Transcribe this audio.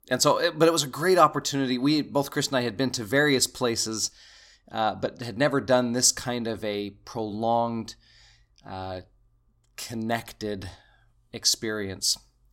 and so it, but it was a great opportunity. We both Chris and I had been to various places uh, but had never done this kind of a prolonged uh, connected experience.